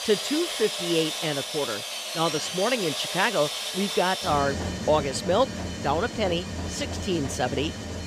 to 258 and a quarter now this morning in chicago we've got our august milk down a penny 1670